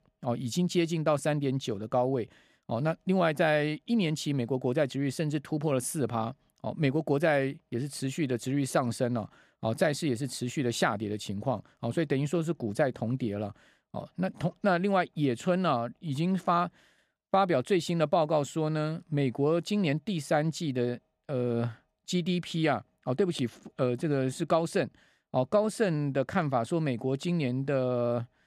哦，已经接近到三点九的高位。哦，那另外在一年期美国国债值率甚至突破了四趴，哦，美国国债也是持续的值率上升了，哦，债市也是持续的下跌的情况，哦，所以等于说是股债同跌了，哦，那同那另外野村呢、啊、已经发发表最新的报告说呢，美国今年第三季的呃 GDP 啊，哦对不起，呃这个是高盛，哦高盛的看法说美国今年的。